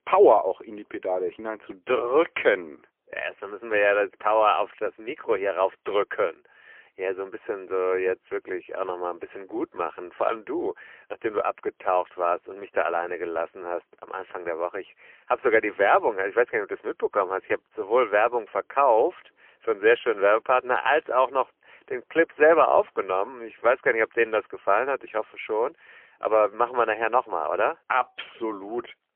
Power auch in die Pedale hineinzudrücken. Ja, erstmal müssen wir ja das Power auf das Mikro hier drauf drücken. Ja, so ein bisschen so jetzt wirklich auch nochmal ein bisschen gut machen. Vor allem du, nachdem du abgetaucht warst und mich da alleine gelassen hast am Anfang der Woche. Ich habe sogar die Werbung, ich weiß gar nicht, ob du das mitbekommen hast. Ich habe sowohl Werbung verkauft von sehr schönen Werbepartner, als auch noch den Clip selber aufgenommen. Ich weiß gar nicht, ob denen das gefallen hat, ich hoffe schon. Aber machen wir nachher nochmal, oder? Absolut.